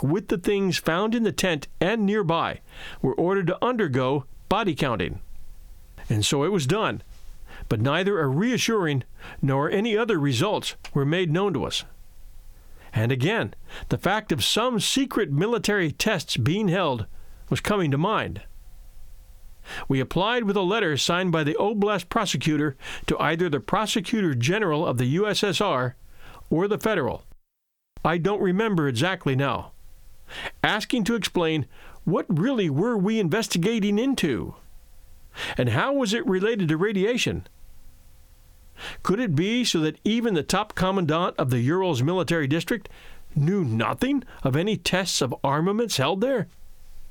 with the things found in the tent and nearby were ordered to undergo body counting. And so it was done, but neither a reassuring nor any other results were made known to us. And again, the fact of some secret military tests being held was coming to mind. We applied with a letter signed by the oblast prosecutor to either the prosecutor general of the USSR or the federal. I don't remember exactly now. Asking to explain what really were we investigating into and how was it related to radiation? Could it be so that even the top commandant of the Urals military district? Knew nothing of any tests of armaments held there?